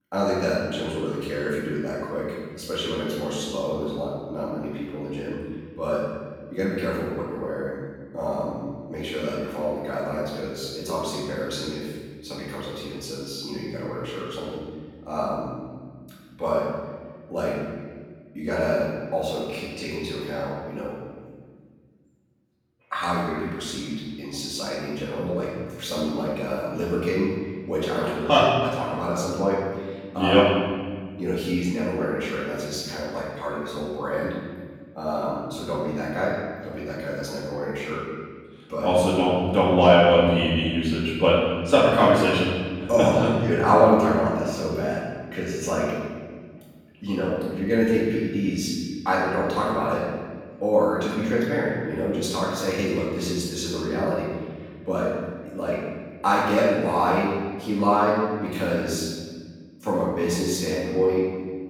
I don't think that gyms will really care if you do it that quick, especially when it's more slow and there's a lot, not many people in the gym. But you got to be careful with what you're wearing. Um, make sure that you're following the guidelines because it's obviously embarrassing if somebody comes up to you and says, you know, you got to wear a shirt or something. Um, but like. You gotta also k- take into account, you know, how you're gonna be perceived in society in general. Like for someone like a uh, Liver King, which I really huh. want to talk about at some point. Um, yep. You know, he's never wearing a shirt, and that's just kind of like part of his whole brand. Um, so don't be that guy. Don't be that guy that's never wearing a shirt. But also, don't don't lie about PED usage. But separate conversation. oh, dude, I want to talk about that so bad because it's like. You know, if you're gonna take PEDs, either don't talk about it or just be transparent, you know, just talk, say, hey, look, this is this is the reality. But like I get why he lied, because from a business standpoint,